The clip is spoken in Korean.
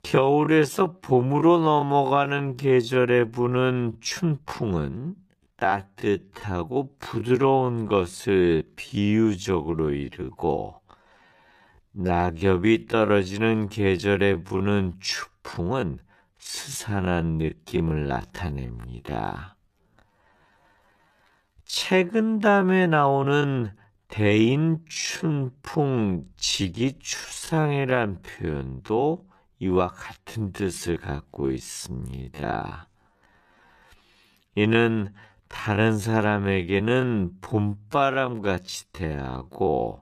겨울에서 봄으로 넘어가는 계절에 부는 춘풍은 따뜻하고 부드러운 것을 비유적으로 이르고 낙엽이 떨어지는 계절에 부는 추풍은 스산한 느낌을 나타냅니다. 최근 담에 나오는 대인 춘풍 지기추상이란 표현도 이와 같은 뜻을 갖고 있습니다. 이는 다른 사람에게는 봄바람같이 대하고